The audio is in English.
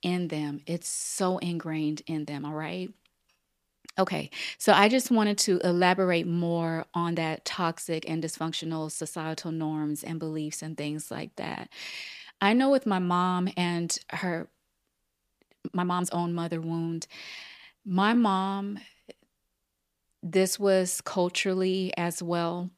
in them. It's so ingrained in them, all right? Okay, so I just wanted to elaborate more on that toxic and dysfunctional societal norms and beliefs and things like that i know with my mom and her my mom's own mother wound my mom this was culturally as well